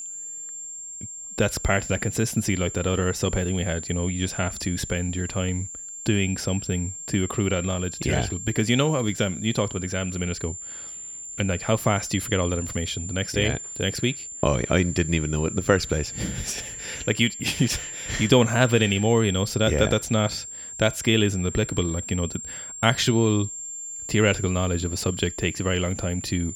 that's part of that consistency, like that other subheading we had, you know you just have to spend your time doing something to accrue that knowledge the yeah. theoretical because you know how exam you talked about exams a minute ago and like how fast do you forget all that information the next day yeah. the next week oh I didn't even know it in the first place like you, you you don't have it anymore you know so that, yeah. that that's not that scale isn't applicable like you know the actual theoretical knowledge of a subject takes a very long time to